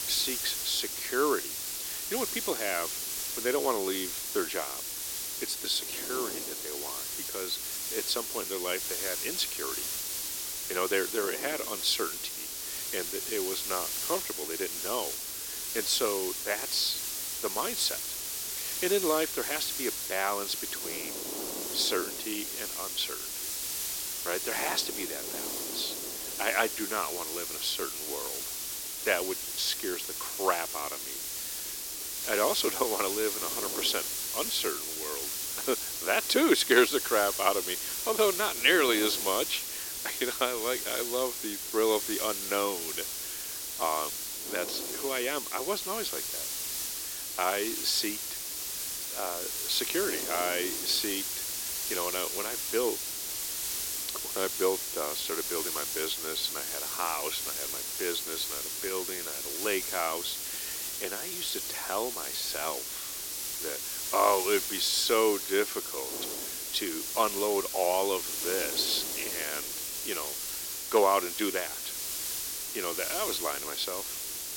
seeks security, you know what people have when they don't want to leave their job? It's the security that they want because at some point in their life they had insecurity. You know, there, there had uncertainty and the, it was not comfortable. They didn't know. And so that's the mindset. And in life, there has to be a balance between certainty and uncertainty. Right? There has to be that balance. I, I do not want to live in a certain world. That would scares the crap out of me. i also don't want to live in a hundred percent uncertain world that too scares the crap out of me although not nearly as much you know i like i love the thrill of the unknown um that's who i am i wasn't always like that i seeked uh security i seeked you know when i when i built when i built uh, started building my business and i had a house and i had my business and i had a building and i had a lake house and i used to tell myself that, oh, it'd be so difficult to unload all of this and, you know, go out and do that. You know, that I was lying to myself.